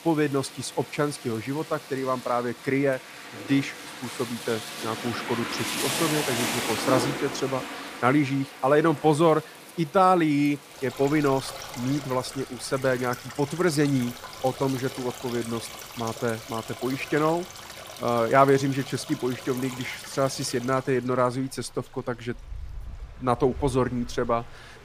z občanského života, který vám právě kryje, když způsobíte nějakou škodu třetí osobě, takže když někoho srazíte třeba na ližích. Ale jenom pozor, v Itálii je povinnost mít vlastně u sebe nějaké potvrzení o tom, že tu odpovědnost máte, máte pojištěnou. Já věřím, že český pojišťovny, když třeba si sjednáte jednorázový cestovko, takže na to upozorní třeba